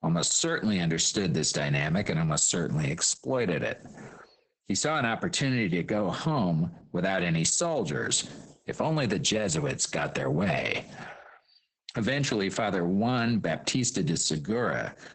almost certainly understood this dynamic and almost certainly exploited it. He saw an opportunity to go home without any soldiers, if only the Jesuits got their way. Eventually, Father Juan Baptista de Segura,